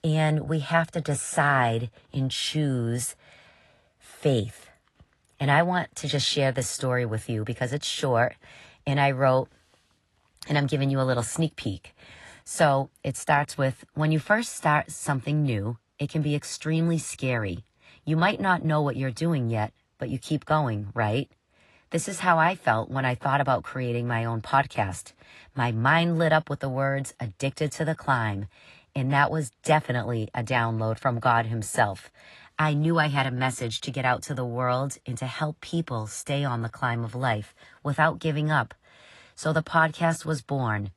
and we have to decide and choose faith. And I want to just share this story with you because it's short and I wrote, and I'm giving you a little sneak peek. So it starts with When you first start something new, it can be extremely scary. You might not know what you're doing yet, but you keep going, right? This is how I felt when I thought about creating my own podcast. My mind lit up with the words, addicted to the climb. And that was definitely a download from God Himself. I knew I had a message to get out to the world and to help people stay on the climb of life without giving up. So the podcast was born.